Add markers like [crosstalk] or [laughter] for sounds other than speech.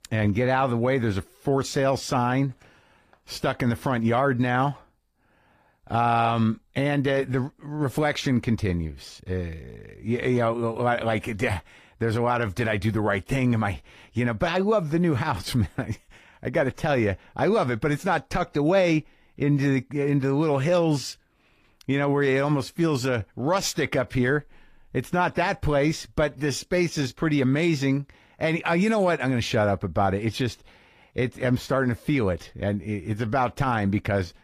And get out of the way. There's a for sale sign stuck in the front yard now. Um, and uh, the re- reflection continues. Uh, you, you know, like uh, there's a lot of did I do the right thing? Am I, you know? But I love the new house. [laughs] I got to tell you, I love it. But it's not tucked away into the, into the little hills. You know, where it almost feels uh, rustic up here. It's not that place. But this space is pretty amazing. And uh, you know what? I'm going to shut up about it. It's just, it. I'm starting to feel it, and it, it's about time because